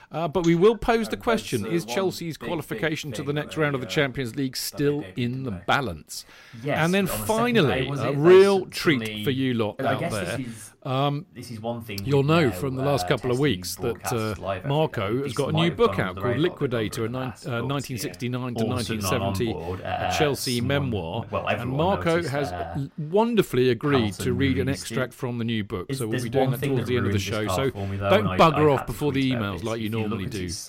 Uh, but we will pose the question is Chelsea's qualification to the next round of the Champions League still in the balance? And then finally, a real treat for you lot out there. Um You'll know from the last couple of weeks that uh, Marco has got a new book out called Liquidator, a ni- uh, 1969 to 1970 a Chelsea memoir. And Marco has wonderfully agreed to read an extract from the new book. So we'll be doing that towards the end of the show. So don't bugger off before the emails like you normally do.